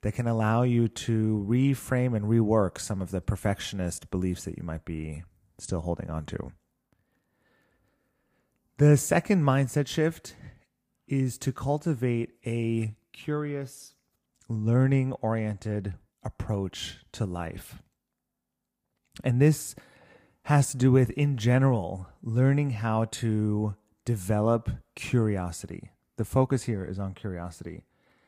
can allow you to reframe and rework some of the perfectionist beliefs that you might be still holding on to. The second mindset shift is to cultivate a curious, learning oriented approach to life. And this has to do with, in general, learning how to develop curiosity. The focus here is on curiosity.